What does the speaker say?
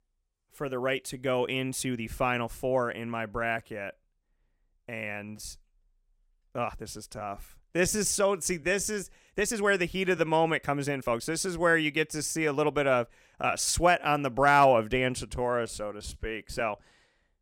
for the right to go into the final four in my bracket and oh this is tough this is so see this is this is where the heat of the moment comes in folks this is where you get to see a little bit of uh, sweat on the brow of dan satoru so to speak so